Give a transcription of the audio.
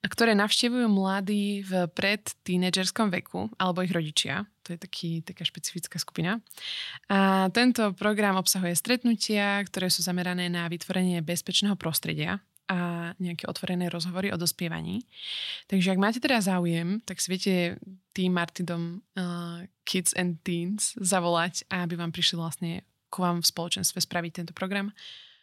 ktoré navštevujú mladí v predtínežerskom veku alebo ich rodičia. To je taký, taká špecifická skupina. A tento program obsahuje stretnutia, ktoré sú zamerané na vytvorenie bezpečného prostredia a nejaké otvorené rozhovory o dospievaní. Takže ak máte teda záujem, tak si viete tým Martindom uh, Kids and Teens zavolať, aby vám prišli vlastne k vám v spoločenstve spraviť tento program